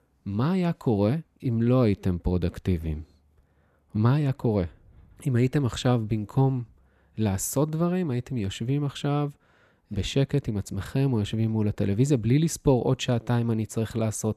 מה היה קורה אם לא הייתם פרודקטיביים. מה היה קורה? אם הייתם עכשיו, במקום לעשות דברים, הייתם יושבים עכשיו בשקט עם עצמכם, או יושבים מול הטלוויזיה, בלי לספור עוד שעתיים אני צריך